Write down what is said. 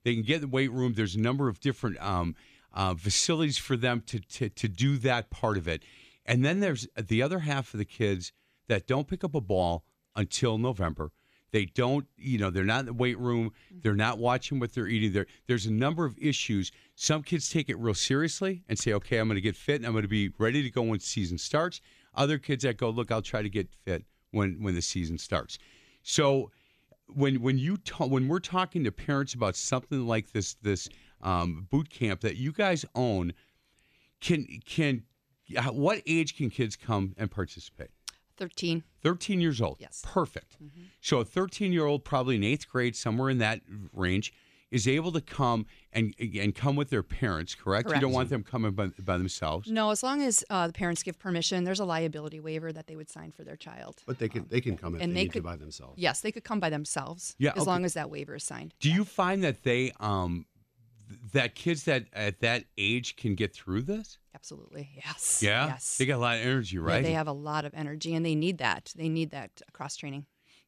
They can get in the weight room. There's a number of different um, uh, facilities for them to, to, to do that part of it. And then there's the other half of the kids that don't pick up a ball until November they don't you know they're not in the weight room they're not watching what they're eating they're, there's a number of issues some kids take it real seriously and say okay i'm going to get fit and i'm going to be ready to go when season starts other kids that go look i'll try to get fit when when the season starts so when when you talk when we're talking to parents about something like this this um, boot camp that you guys own can can how, what age can kids come and participate 13 Thirteen years old yes perfect mm-hmm. so a 13 year old probably in eighth grade somewhere in that range is able to come and and come with their parents correct, correct. you don't want them coming by, by themselves no as long as uh, the parents give permission there's a liability waiver that they would sign for their child but they can um, they can come and if they, they can by themselves yes they could come by themselves yeah, as okay. long as that waiver is signed do yeah. you find that they um that kids that at that age can get through this? Absolutely. Yes. Yeah. Yes. They got a lot of energy, right? Yeah, they have a lot of energy and they need that. They need that cross training.